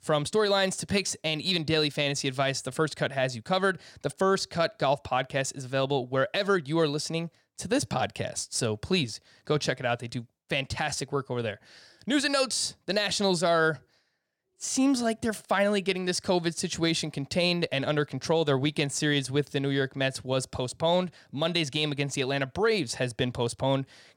From storylines to picks and even daily fantasy advice, the First Cut has you covered. The First Cut Golf Podcast is available wherever you are listening to this podcast. So please go check it out. They do fantastic work over there. News and notes. The Nationals are seems like they're finally getting this COVID situation contained and under control. Their weekend series with the New York Mets was postponed. Monday's game against the Atlanta Braves has been postponed.